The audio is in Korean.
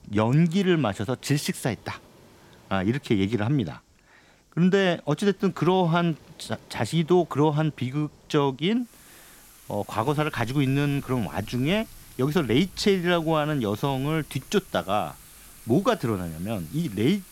연기를 마셔서 질식사 했다. 아, 이렇게 얘기를 합니다. 그런데 어찌됐든 그러한 자식도 그러한 비극적인 어, 과거사를 가지고 있는 그런 와중에 여기서 레이첼이라고 하는 여성을 뒤쫓다가 뭐가 드러나냐면 이